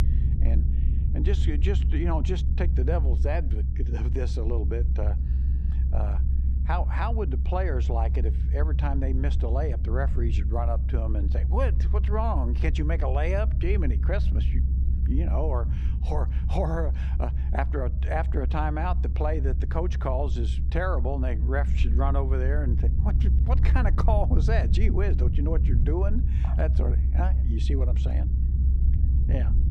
and and just just you know just take the devil's advocate of this a little bit. Uh, uh, how how would the players like it if every time they missed a layup, the referees would run up to them and say, "What what's wrong? Can't you make a layup, any Christmas?" You you know, or, or, or uh, after a after a timeout, the play that the coach calls is terrible, and the ref should run over there and think, what you, What kind of call was that? Gee whiz, don't you know what you're doing? That sort of, huh? you see what I'm saying? Yeah,